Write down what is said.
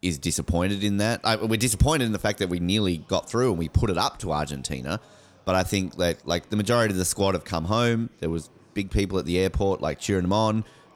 is disappointed in that. I, we're disappointed in the fact that we nearly got through and we put it up to Argentina. But I think that like the majority of the squad have come home. There was big people at the airport like cheering them on.